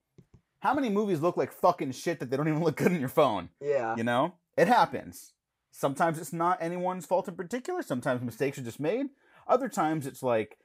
How many movies look like fucking shit that they don't even look good on your phone? Yeah. You know? It happens. Sometimes it's not anyone's fault in particular. Sometimes mistakes are just made. Other times it's like,